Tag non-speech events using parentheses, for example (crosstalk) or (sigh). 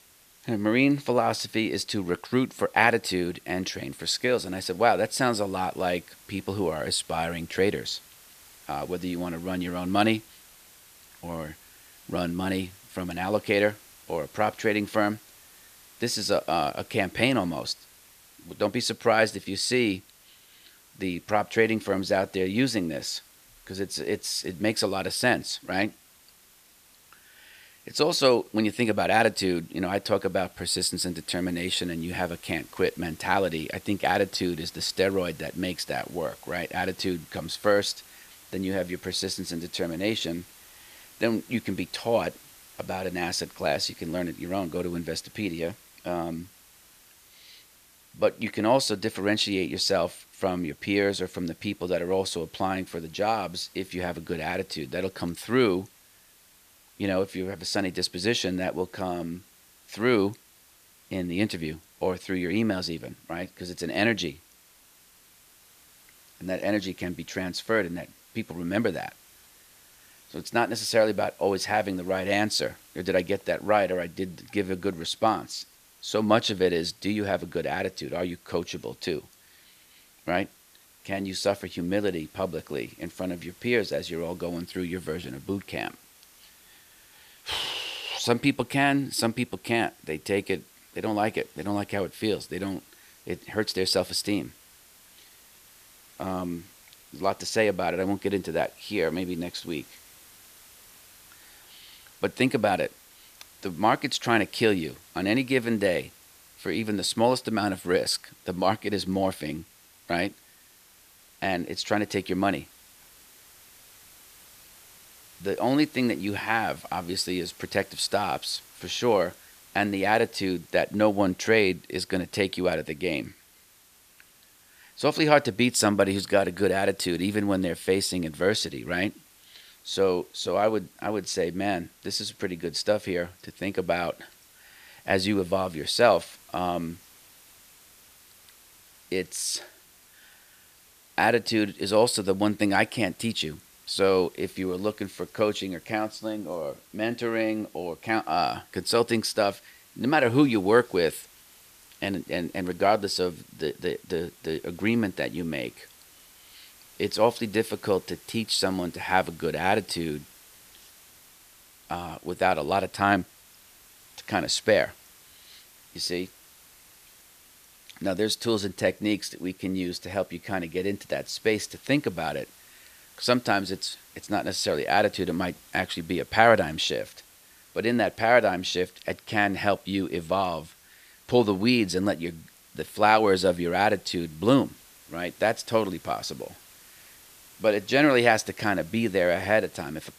And marine philosophy is to recruit for attitude and train for skills. And I said, wow, that sounds a lot like people who are aspiring traders. Uh, whether you want to run your own money or run money from an allocator or a prop trading firm this is a, a campaign almost don't be surprised if you see the prop trading firms out there using this because it's it's it makes a lot of sense right it's also when you think about attitude you know i talk about persistence and determination and you have a can't quit mentality i think attitude is the steroid that makes that work right attitude comes first then you have your persistence and determination then you can be taught about an asset class. You can learn it your own. Go to Investopedia. Um, but you can also differentiate yourself from your peers or from the people that are also applying for the jobs if you have a good attitude. That'll come through. You know, if you have a sunny disposition, that will come through in the interview or through your emails, even, right? Because it's an energy. And that energy can be transferred, and that people remember that so it's not necessarily about always having the right answer or did i get that right or i did give a good response. so much of it is do you have a good attitude are you coachable too right can you suffer humility publicly in front of your peers as you're all going through your version of boot camp (sighs) some people can some people can't they take it they don't like it they don't like how it feels they don't it hurts their self-esteem um, there's a lot to say about it i won't get into that here maybe next week but think about it. The market's trying to kill you on any given day for even the smallest amount of risk. The market is morphing, right? And it's trying to take your money. The only thing that you have, obviously, is protective stops for sure, and the attitude that no one trade is going to take you out of the game. It's awfully hard to beat somebody who's got a good attitude even when they're facing adversity, right? So, so I would, I would say, man, this is pretty good stuff here to think about as you evolve yourself. Um, it's attitude is also the one thing I can't teach you. So, if you are looking for coaching or counseling or mentoring or count, uh, consulting stuff, no matter who you work with, and and, and regardless of the the, the the agreement that you make it's awfully difficult to teach someone to have a good attitude uh, without a lot of time to kind of spare. you see? now, there's tools and techniques that we can use to help you kind of get into that space to think about it. sometimes it's, it's not necessarily attitude. it might actually be a paradigm shift. but in that paradigm shift, it can help you evolve, pull the weeds and let your, the flowers of your attitude bloom. right, that's totally possible. But it generally has to kind of be there ahead of time. If a